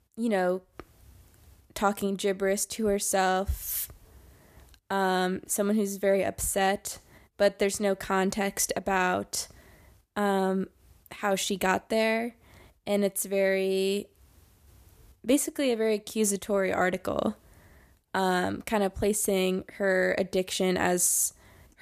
you know, talking gibberish to herself, um, someone who's very upset, but there's no context about um, how she got there. And it's very. Basically, a very accusatory article, um, kind of placing her addiction as